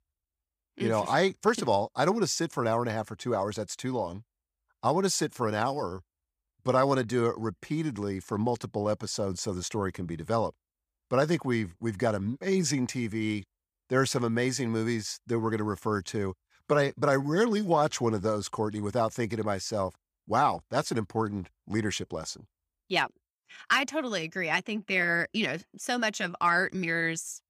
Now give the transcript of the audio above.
mm-hmm. know, I first of all, I don't want to sit for an hour and a half or 2 hours, that's too long. I want to sit for an hour, but I want to do it repeatedly for multiple episodes so the story can be developed. But I think we've we've got amazing TV. There are some amazing movies that we're going to refer to, but I but I rarely watch one of those, Courtney, without thinking to myself, "Wow, that's an important leadership lesson." Yeah. I totally agree. I think there, you know, so much of art mirrors,